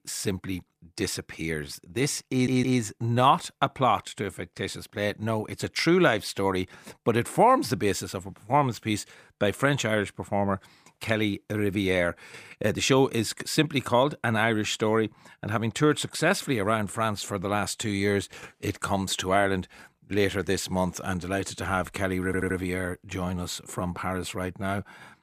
simply disappears. This is not a plot to a fictitious play. No, it's a true life story, but it forms the basis of a performance piece by French Irish performer Kelly Riviere. Uh, the show is simply called An Irish Story, and having toured successfully around France for the last two years, it comes to Ireland later this month. I'm delighted to have Kelly Riviere join us from Paris right now.